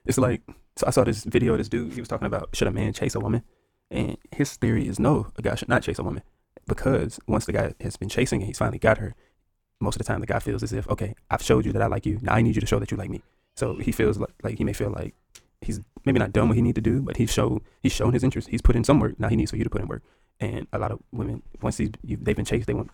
it's like so i saw this video of this dude he was talking about should a man chase a woman and his theory is no a guy should not chase a woman because once the guy has been chasing and he's finally got her most of the time the guy feels as if okay i've showed you that i like you now i need you to show that you like me so he feels like, like he may feel like he's maybe not done what he need to do but he's showed he's shown his interest, he's put in some work. now he needs for you to put in work. and a lot of women, once he's, you've, they've been chased, they want